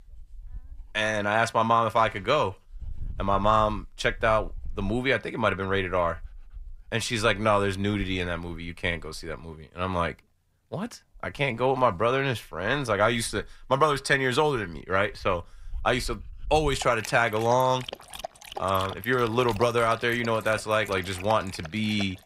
And I asked my mom if I could go. And my mom checked out the movie. I think it might have been rated R. And she's like, no, there's nudity in that movie. You can't go see that movie. And I'm like, what? I can't go with my brother and his friends. Like, I used to, my brother's 10 years older than me, right? So I used to, Always try to tag along. Um, if you're a little brother out there, you know what that's like. Like just wanting to be,